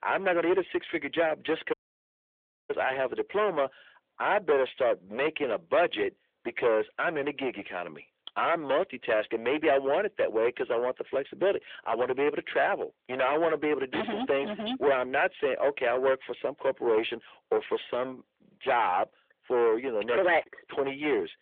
yeah. I'm not going to get a six figure job just because I have a diploma. I better start making a budget because I'm in a gig economy. I'm multitasking. Maybe I want it that way because I want the flexibility. I want to be able to travel. You know, I want to be able to do mm-hmm, some things mm-hmm. where I'm not saying, okay, I work for some corporation or for some job for, you know, the next Correct. 20 years.